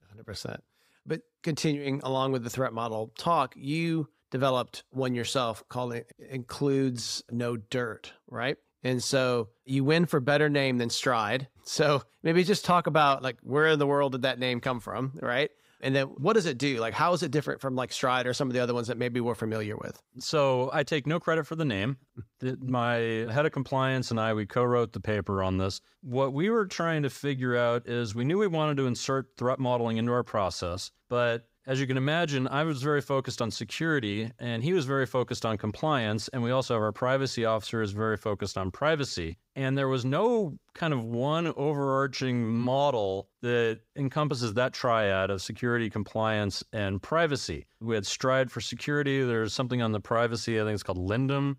but continuing along with the threat model talk, you developed one yourself called Includes No Dirt, right? And so you win for better name than Stride. So maybe just talk about like where in the world did that name come from, right? And then, what does it do? Like, how is it different from like Stride or some of the other ones that maybe we're familiar with? So, I take no credit for the name. The, my head of compliance and I, we co wrote the paper on this. What we were trying to figure out is we knew we wanted to insert threat modeling into our process, but as you can imagine, I was very focused on security and he was very focused on compliance. And we also have our privacy officers very focused on privacy. And there was no kind of one overarching model that encompasses that triad of security, compliance, and privacy. We had stride for security. There's something on the privacy, I think it's called Lindum.